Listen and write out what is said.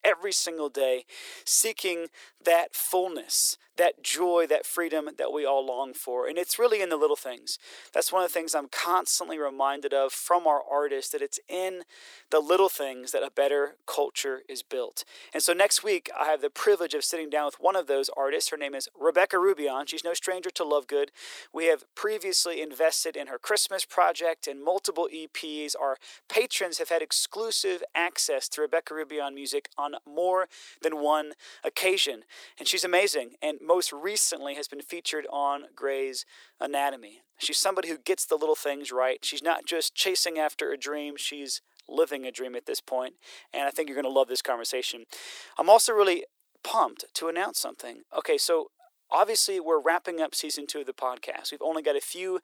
every single day. Seeking that fullness, that joy, that freedom that we all long for. And it's really in the little things. That's one of the things I'm constantly reminded of from our artists, that it's in the little things that a better culture is built. And so next week I have the privilege of sitting down with one of those artists. Her name is Rebecca Rubion. She's no stranger to love good. We have previously invested in her Christmas project and multiple EPs our patrons have had exclusive access to Rebecca Rubion music on more than one occasion. And she's amazing and most recently has been featured on Grey's Anatomy. She's somebody who gets the little things right. She's not just chasing after a dream, she's living a dream at this point and i think you're going to love this conversation. I'm also really pumped to announce something. Okay, so obviously we're wrapping up season 2 of the podcast. We've only got a few